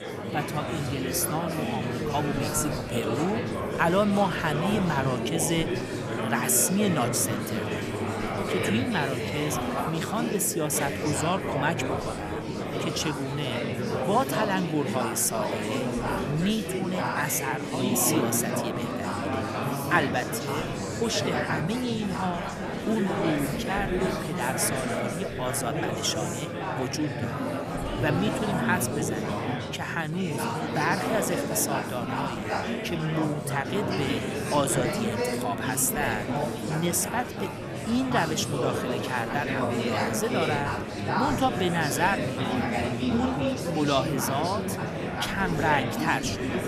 و تا انگلستان و آمریکا و مکزیک و پرو الان ما همه مراکز رسمی ناچ سنتر داریم که توی این مراکز میخوان به سیاست گذار کمک بکنن که چگونه با تلنگورهای ساده میتونه اثرهای سیاستی بهتری بگیره البته پشت همه اینها اون روی کرده پدر آزادمنشانه وجود داره و میتونیم حدس بزنیم که هنوز برخی از اقتصاددانهایی که معتقد به آزادی انتخاب هستند نسبت به این روش مداخله کردن هم ملاحظه دارند مونتا به نظر میاد اون ملاحظات کم تر شده